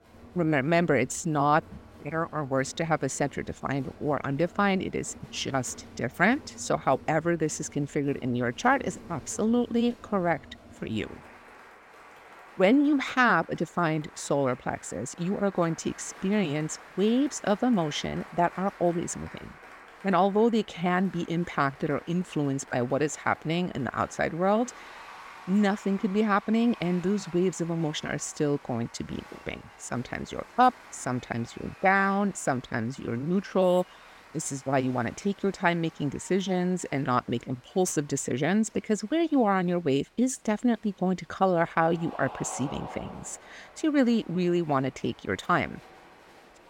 Remember, it's not better or worse to have a center defined or undefined. It is just different. So, however, this is configured in your chart is absolutely correct for you. When you have a defined solar plexus, you are going to experience waves of emotion that are always moving. And although they can be impacted or influenced by what is happening in the outside world, nothing could be happening and those waves of emotion are still going to be moving. Sometimes you're up, sometimes you're down, sometimes you're neutral. This is why you want to take your time making decisions and not make impulsive decisions because where you are on your wave is definitely going to color how you are perceiving things. So you really really want to take your time